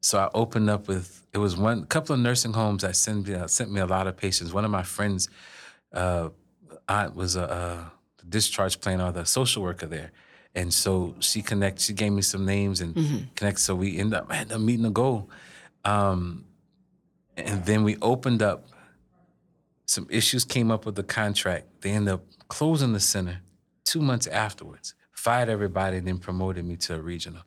so i opened up with it was one couple of nursing homes that sent me uh, sent me a lot of patients one of my friends uh i was a, a the discharge plan or the social worker there and so she connected she gave me some names and mm-hmm. connects. so we ended up, up meeting a goal um, and then we opened up some issues came up with the contract they ended up closing the center two months afterwards fired everybody and then promoted me to a regional